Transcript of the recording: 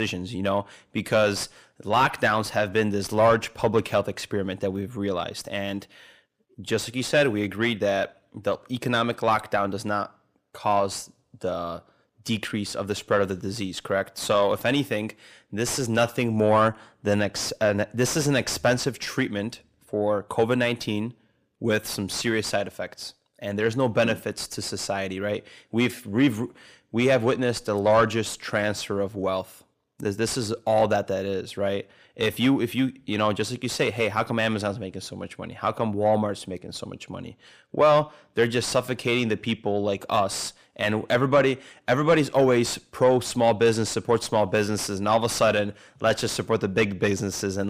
you know, because lockdowns have been this large public health experiment that we've realized. And just like you said, we agreed that the economic lockdown does not cause the decrease of the spread of the disease, correct? So if anything, this is nothing more than ex- an, this is an expensive treatment for covid-19 with some serious side effects and there's no benefits to society right we've, we've we have witnessed the largest transfer of wealth this, this is all that that is right if you if you you know just like you say hey how come amazon's making so much money how come walmart's making so much money well they're just suffocating the people like us and everybody, everybody's always pro small business support small businesses and all of a sudden let's just support the big businesses and